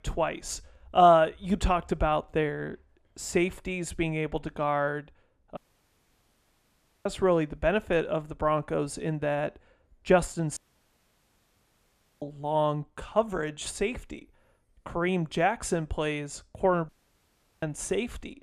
twice. Uh, you talked about their safeties being able to guard that's really the benefit of the Broncos in that Justin long coverage safety. Kareem Jackson plays cornerback and safety.